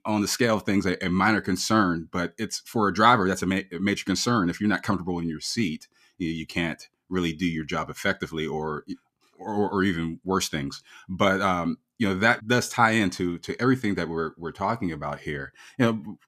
on the scale of things a, a minor concern, but it's for a driver that's a ma- major concern. If you're not comfortable in your seat, you, you can't. Really do your job effectively, or, or, or even worse things. But um, you know that does tie into to everything that we're we're talking about here. You